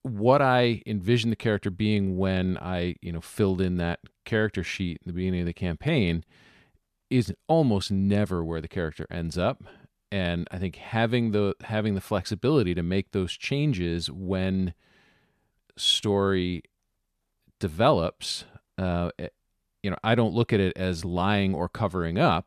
what I envision the character being when I, you know, filled in that character sheet in the beginning of the campaign is almost never where the character ends up, and I think having the having the flexibility to make those changes when story develops, uh, it, you know, I don't look at it as lying or covering